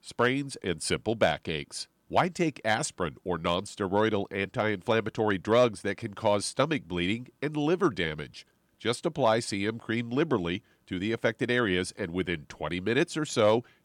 sprains, and simple backaches. Why take aspirin or non steroidal anti inflammatory drugs that can cause stomach bleeding and liver damage? Just apply CM Cream liberally. To the affected areas, and within 20 minutes or so,